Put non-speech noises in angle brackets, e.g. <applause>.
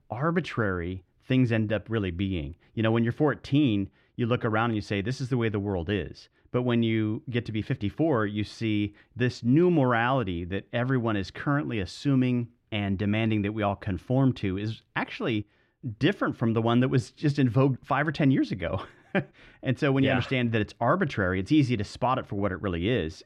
arbitrary things end up really being. You know, when you're 14, you look around and you say this is the way the world is. But when you get to be 54, you see this new morality that everyone is currently assuming and demanding that we all conform to is actually different from the one that was just in vogue 5 or 10 years ago. <laughs> and so when yeah. you understand that it's arbitrary, it's easy to spot it for what it really is,